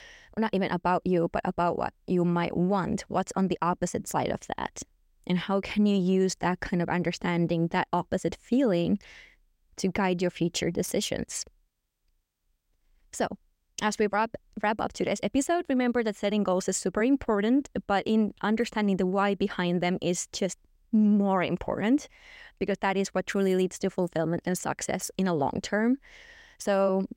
Not even about you, but about what you might want. What's on the opposite side of that? And how can you use that kind of understanding, that opposite feeling, to guide your future decisions? So, as we wrap, wrap up today's episode, remember that setting goals is super important, but in understanding the why behind them is just more important, because that is what truly leads to fulfillment and success in the long term. So,